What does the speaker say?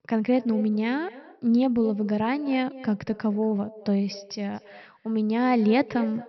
конкретно у меня не было выгорания как такового. То есть у меня летом